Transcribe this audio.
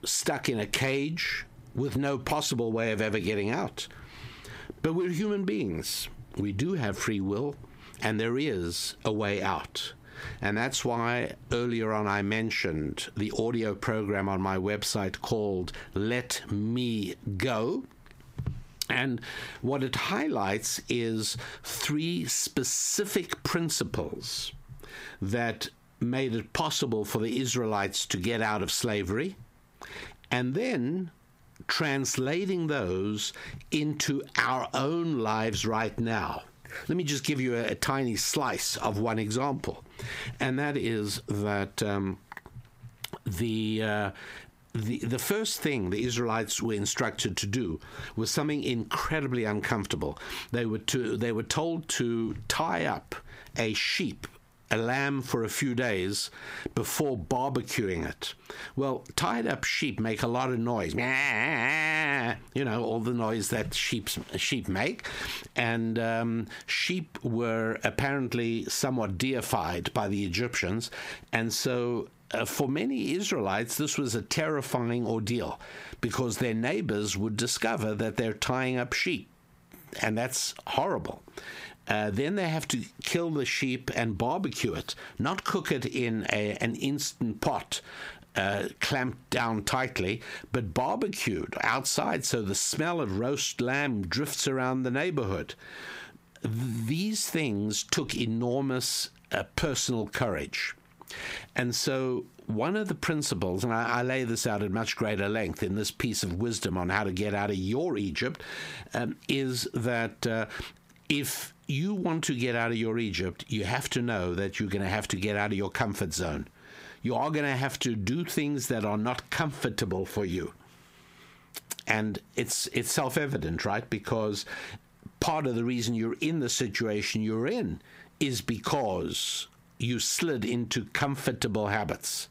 stuck in a cage with no possible way of ever getting out. But we're human beings, we do have free will. And there is a way out. And that's why earlier on I mentioned the audio program on my website called Let Me Go. And what it highlights is three specific principles that made it possible for the Israelites to get out of slavery, and then translating those into our own lives right now. Let me just give you a, a tiny slice of one example. And that is that um, the, uh, the, the first thing the Israelites were instructed to do was something incredibly uncomfortable. They were, to, they were told to tie up a sheep, a lamb, for a few days before barbecuing it. Well, tied up sheep make a lot of noise. You know, all the noise that sheep's, sheep make. And um, sheep were apparently somewhat deified by the Egyptians. And so, uh, for many Israelites, this was a terrifying ordeal because their neighbors would discover that they're tying up sheep, and that's horrible. Uh, then they have to kill the sheep and barbecue it, not cook it in a, an instant pot. Uh, clamped down tightly, but barbecued outside so the smell of roast lamb drifts around the neighborhood. These things took enormous uh, personal courage. And so, one of the principles, and I, I lay this out at much greater length in this piece of wisdom on how to get out of your Egypt, um, is that uh, if you want to get out of your Egypt, you have to know that you're going to have to get out of your comfort zone. You are gonna to have to do things that are not comfortable for you. And it's it's self-evident, right? Because part of the reason you're in the situation you're in is because you slid into comfortable habits.